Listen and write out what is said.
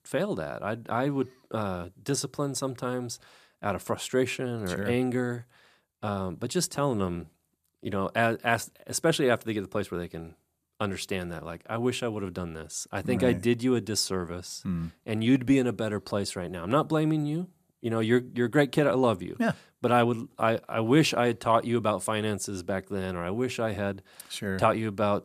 failed at. I, I would uh, discipline sometimes out of frustration or sure. anger. Um, but just telling them, you know, as, as, especially after they get to the place where they can understand that, like, I wish I would have done this. I think right. I did you a disservice mm. and you'd be in a better place right now. I'm not blaming you. You know you're you're a great kid. I love you. Yeah. But I would I, I wish I had taught you about finances back then, or I wish I had sure. taught you